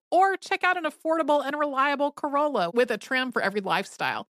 Or check out an affordable and reliable Corolla with a trim for every lifestyle.